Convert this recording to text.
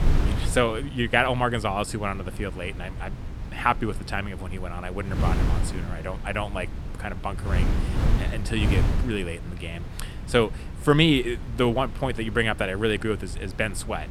So you got Omar Gonzalez who went onto the field late, and I'm, I'm happy with the timing of when he went on. I wouldn't have brought him on sooner. I don't I don't like kind of bunkering until you get really late in the game. So for me, the one point that you bring up that I really agree with is, is Ben Sweat.